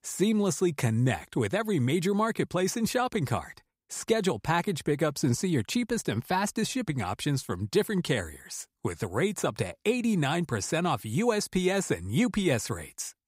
seamlessly connect with every major marketplace and shopping cart. Schedule package pickups and see your cheapest and fastest shipping options from different carriers with rates up to 89% off USPS and UPS rates.